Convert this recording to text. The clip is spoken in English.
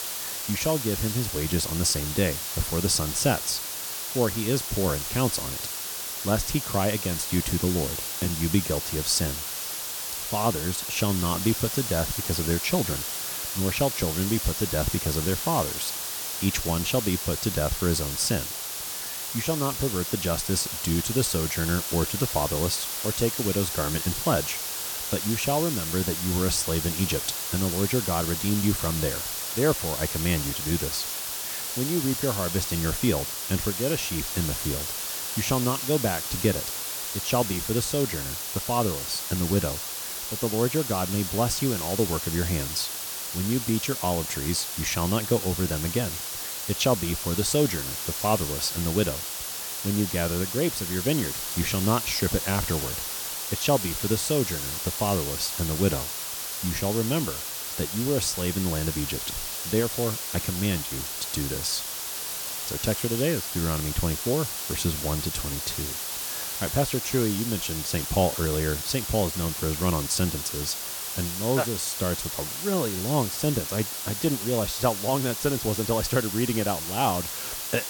You shall give him his wages on the same day, before the sun sets, for he is poor and counts on it. Lest he cry against you to the Lord, and you be guilty of sin. Fathers shall not be put to death because of their children, nor shall children be put to death because of their fathers. Each one shall be put to death for his own sin. You shall not pervert the justice due to the sojourner or to the fatherless, or take a widow's garment in pledge, but you shall remember that you were a slave in Egypt, and the Lord your God redeemed you from there. Therefore I command you to do this. When you reap your harvest in your field, and forget a sheaf in the field, you shall not go back to get it. It shall be for the sojourner, the fatherless, and the widow, that the Lord your God may bless you in all the work of your hands. When you beat your olive trees, you shall not go over them again. It shall be for the sojourner, the fatherless, and the widow. When you gather the grapes of your vineyard, you shall not strip it afterward. It shall be for the sojourner, the fatherless, and the widow. You shall remember that you were a slave in the land of Egypt. Therefore, I command you to do this. That's our texture today. That's Deuteronomy 24 verses 1 to 22. All right, Pastor Truy, you mentioned Saint Paul earlier. Saint Paul is known for his run-on sentences, and Moses starts with a really long sentence. I, I didn't realize just how long that sentence was until I started reading it out loud.